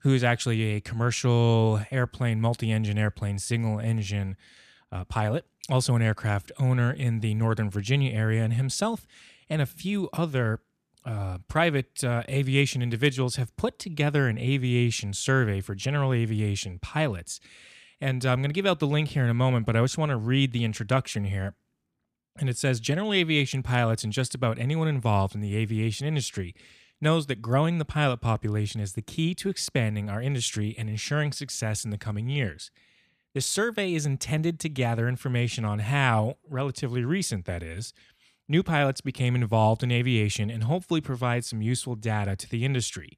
Who is actually a commercial airplane, multi engine airplane, single engine uh, pilot, also an aircraft owner in the Northern Virginia area, and himself and a few other uh, private uh, aviation individuals have put together an aviation survey for general aviation pilots. And uh, I'm gonna give out the link here in a moment, but I just wanna read the introduction here. And it says General aviation pilots and just about anyone involved in the aviation industry. Knows that growing the pilot population is the key to expanding our industry and ensuring success in the coming years. This survey is intended to gather information on how, relatively recent that is, new pilots became involved in aviation and hopefully provide some useful data to the industry.